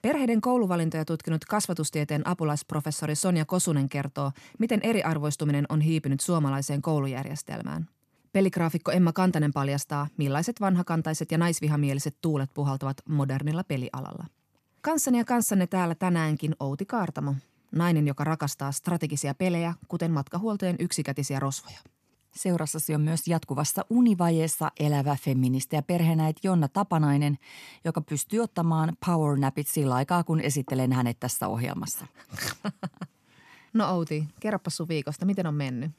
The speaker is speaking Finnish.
Perheiden kouluvalintoja tutkinut kasvatustieteen apulaisprofessori Sonja Kosunen kertoo, miten eriarvoistuminen on hiipynyt suomalaiseen koulujärjestelmään. Pelikraafikko Emma Kantanen paljastaa, millaiset vanhakantaiset ja naisvihamieliset tuulet puhaltavat modernilla pelialalla. Kanssani ja kanssanne täällä tänäänkin Outi Kaartamo, nainen, joka rakastaa strategisia pelejä, kuten matkahuoltojen yksikätisiä rosvoja. Seurassasi on myös jatkuvassa univajeessa elävä feministi ja perheenäit Jonna Tapanainen, joka pystyy ottamaan power napit sillä aikaa, kun esittelen hänet tässä ohjelmassa. No Outi, kerropa sun viikosta, miten on